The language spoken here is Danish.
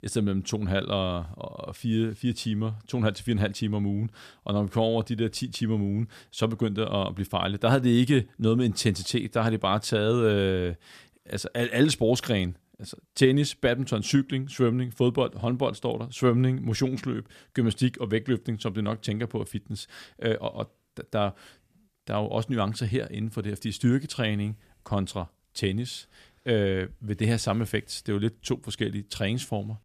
2,5 og, og 4, 4 timer, til 4,5 timer om ugen. Og når vi kommer over de der 10 timer om ugen, så begyndte det at blive fejlet. Der havde det ikke noget med intensitet, der har det bare taget øh, altså alle sporsgrene Altså tennis, badminton, cykling, svømning, fodbold, håndbold står der, svømning, motionsløb, gymnastik og vægtløftning, som det nok tænker på fitness. Øh, og, og der, der, er jo også nuancer her inden for det her, fordi styrketræning kontra tennis øh, ved det her samme effekt. Det er jo lidt to forskellige træningsformer.